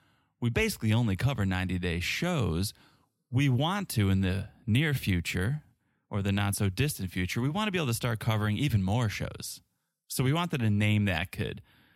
we basically only cover 90 day shows, we want to in the near future. Or the not so distant future, we wanna be able to start covering even more shows. So we wanted a name that could